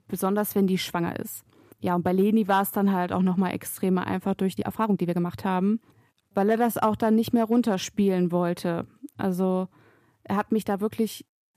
besonders wenn die schwanger ist. Ja, und bei Leni war es dann halt auch noch mal extremer einfach durch die Erfahrung, die wir gemacht haben, weil er das auch dann nicht mehr runterspielen wollte. Also, er hat mich da wirklich,